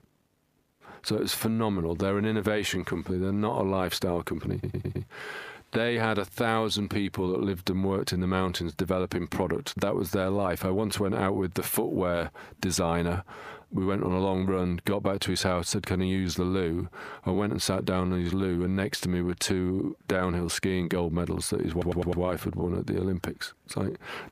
So it's phenomenal. They're an innovation company, they're not a lifestyle company. They had a thousand people that lived and worked in the mountains developing product That was their life. I once went out with the footwear designer. We went on a long run, got back to his house, said, Can I use the loo? i went and sat down on his loo and next to me were two downhill skiing gold medals that his wife had won at the olympics. so like,